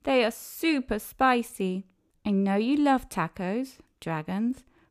They are super spicy. I know you love tacos, dragons,